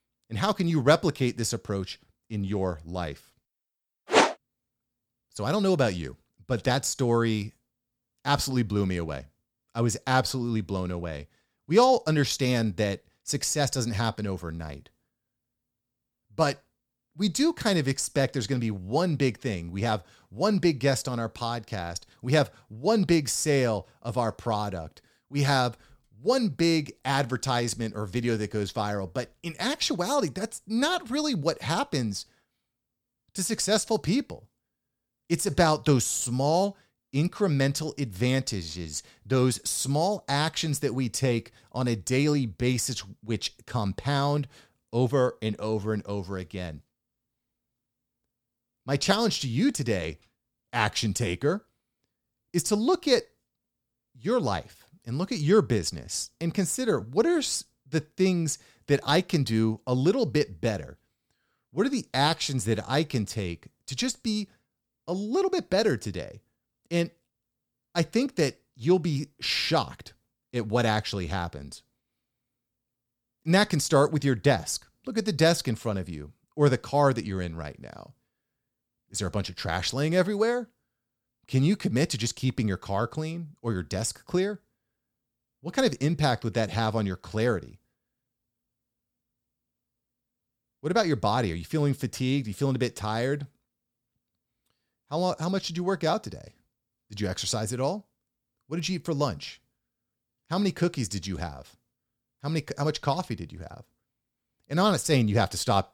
And how can you replicate this approach in your life? So, I don't know about you, but that story absolutely blew me away. I was absolutely blown away. We all understand that. Success doesn't happen overnight. But we do kind of expect there's going to be one big thing. We have one big guest on our podcast. We have one big sale of our product. We have one big advertisement or video that goes viral. But in actuality, that's not really what happens to successful people. It's about those small, Incremental advantages, those small actions that we take on a daily basis, which compound over and over and over again. My challenge to you today, action taker, is to look at your life and look at your business and consider what are the things that I can do a little bit better? What are the actions that I can take to just be a little bit better today? And I think that you'll be shocked at what actually happens. And that can start with your desk. Look at the desk in front of you or the car that you're in right now. Is there a bunch of trash laying everywhere? Can you commit to just keeping your car clean or your desk clear? What kind of impact would that have on your clarity? What about your body? Are you feeling fatigued? Are you feeling a bit tired? How, long, how much did you work out today? Did you exercise at all? What did you eat for lunch? How many cookies did you have? How many? How much coffee did you have? And I'm not saying you have to stop